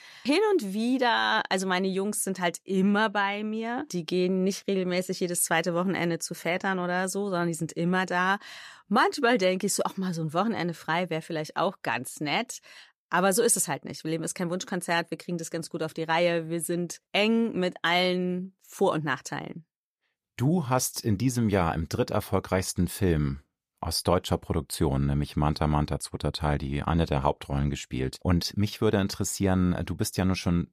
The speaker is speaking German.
Hin und wieder, also meine Jungs sind halt immer bei mir. Die gehen nicht regelmäßig jedes zweite Wochenende zu Vätern oder so, sondern die sind immer da. Manchmal denke ich so, ach mal, so ein Wochenende frei wäre vielleicht auch ganz nett. Aber so ist es halt nicht. Wir leben ist kein Wunschkonzert, wir kriegen das ganz gut auf die Reihe. Wir sind eng mit allen Vor- und Nachteilen. Du hast in diesem Jahr im dritterfolgreichsten Film. Aus deutscher Produktion, nämlich Manta Manta zu Teil, die eine der Hauptrollen gespielt. Und mich würde interessieren: Du bist ja nun schon